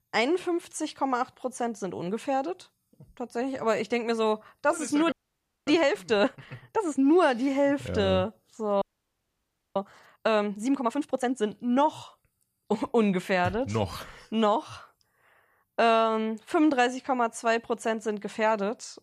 51,8% sind ungefährdet, tatsächlich. Aber ich denke mir so, das, das ist, ist nur die Hälfte. Das ist nur die Hälfte. Ja. so ähm, 7,5% sind noch un- ungefährdet. Noch. Noch. Ähm, 35,2 Prozent sind gefährdet